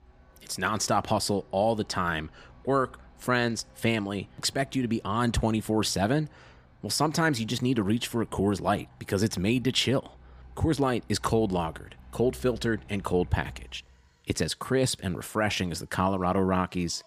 It's nonstop hustle all the time. Work, friends, family expect you to be on 24 7. Well, sometimes you just need to reach for a Coors Light because it's made to chill. Coors Light is cold lagered, cold filtered, and cold packaged. It's as crisp and refreshing as the Colorado Rockies.